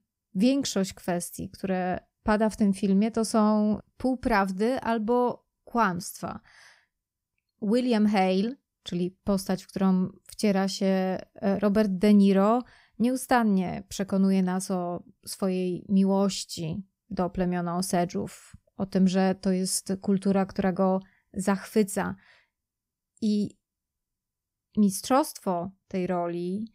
większość kwestii, które pada w tym filmie, to są półprawdy albo kłamstwa. William Hale, czyli postać, w którą wciera się Robert De Niro, Nieustannie przekonuje nas o swojej miłości do plemiona osedżów, o tym, że to jest kultura, która go zachwyca. I mistrzostwo tej roli